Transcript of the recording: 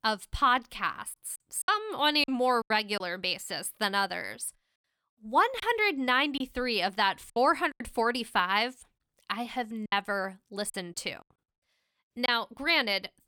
of podcasts, some on a more regular basis than others, 193 of that 445 I have never listened to. Now, granted,